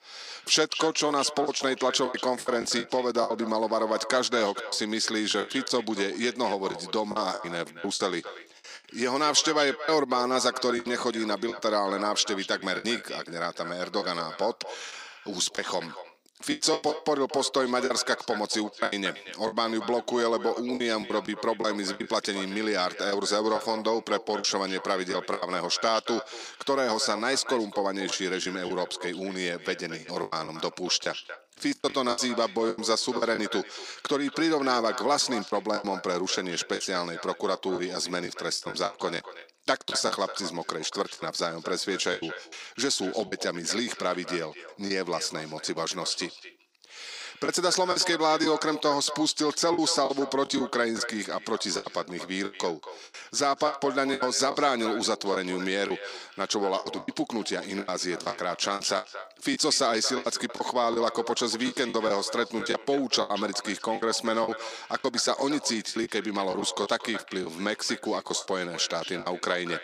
Všetko, čo na spoločnej tlačovej konferencii povedal, by malo varovať každého, kto si myslí, že Fico bude jedno hovoriť doma a iné v Bruseli. Jeho návšteva je pre Orbána, za ktorým nechodí na bilaterálne návštevy takmer nik, ak nerátame Erdogana a pod, úspechom. Fico podporil postoj Maďarska k pomoci Ukrajine. Orbán ju blokuje, lebo Únia mu robí problémy s vyplatením miliárd eur z eurofondov pre porušovanie pravidel právneho štátu, ktorého sa najskorumpovanejší režim Európskej únie vedený Orbánom dopúšťa. Fico to nazýva bojom za suverenitu, ktorý prirovnáva k vlastným problémom pre rušenie špeciálnej prokuratúry a zmeny v trestnom zákone. Takto sa chlapci z Mokrej štvrte navzájom presviečajú, že sú obeťami zlých pravidiel, nie vlastnej moci važnosti. Predseda slovenskej vlády okrem toho spustil celú salbu protiukrajinských a protizápadných výrokov. Západ podľa neho zabránil uzatvoreniu mieru, na čo bola od vypuknutia invázie dvakrát šanca. Fico sa aj silácky pochválil, ako počas víkendového stretnutia poučal amerických kongresmenov, ako by sa oni cítili, keby malo Rusko taký vplyv v Mexiku ako Spojené štáty na Ukrajine.